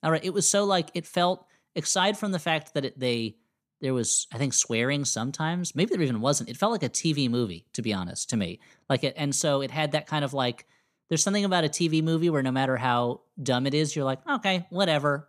All right. It was so like, it felt, aside from the fact that it, they, there was, I think, swearing sometimes. Maybe there even wasn't. It felt like a TV movie, to be honest, to me. Like it, and so it had that kind of like, there's something about a TV movie where no matter how dumb it is, you're like, okay, whatever.